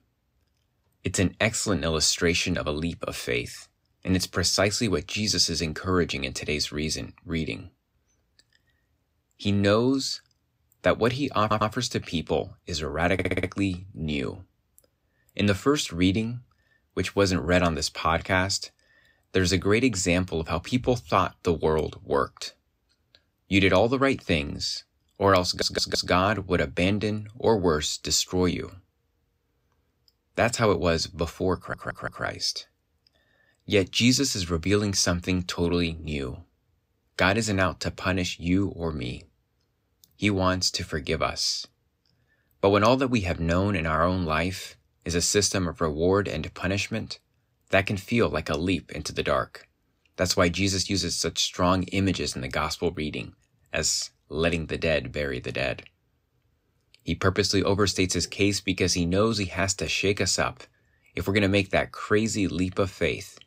it's an excellent illustration of a leap of faith and it's precisely what jesus is encouraging in today's reason reading he knows that what he offers to people is radically new in the first reading which wasn't read on this podcast there's a great example of how people thought the world worked you did all the right things or else god would abandon or worse destroy you that's how it was before Christ. Yet Jesus is revealing something totally new. God isn't out to punish you or me, He wants to forgive us. But when all that we have known in our own life is a system of reward and punishment, that can feel like a leap into the dark. That's why Jesus uses such strong images in the gospel reading as letting the dead bury the dead. He purposely overstates his case because he knows He has to shake us up. If we're going to make that crazy leap of faith